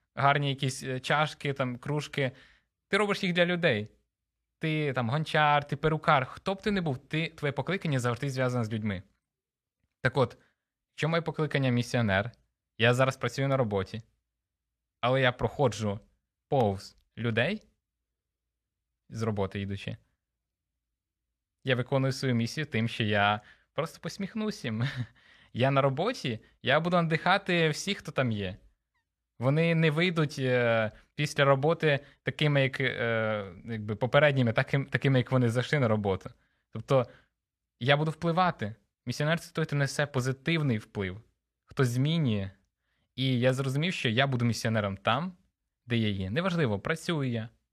гарні якісь чашки, там, кружки, ти робиш їх для людей. Ти там, гончар, ти перукар. Хто б ти не був, ти, твоє покликання завжди зв'язане з людьми. Так от, що моє покликання місіонер? Я зараз працюю на роботі. Але я проходжу повз людей з роботи йдучи. Я виконую свою місію тим, що я просто посміхнуся. Я на роботі, я буду надихати всіх, хто там є. Вони не вийдуть е- після роботи такими, е- якби попередніми такими, як вони зайшли на роботу. Тобто я буду впливати. Місіонарство несе позитивний вплив, хто змінює. І я зрозумів, що я буду місіонером там, де я є. Неважливо, працюю я.